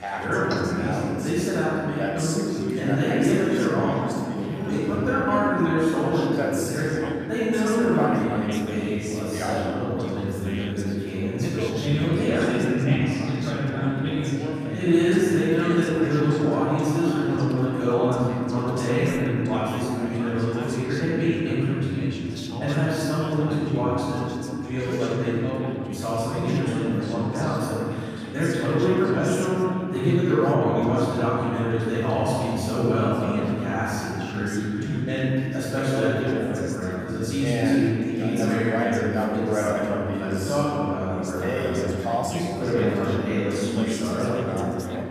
terrible movies. They set out to make a movie. And they give it their all. Yeah. They put their heart and their soul into it. they they know they're not making A plus cinema or things that are going to go to cans, but they know it's gonna sit next to Predator on the video shelf. It is. They know that their local audiences are gonna want to go on a on a day and, and watch this movie in their local theater and be entertained and have something to watch that. Feels like they saw something interesting when they walked out. So they're totally professional. They give it their all. When you watch the documentaries, they all speak so well of the cast and the crews. Mm-hmm. And especially, I think of Red Brown because it's easy to be an American and know things about film and kind of dog on a guy like reb Brown. Who he's clearly not an A list superstar like your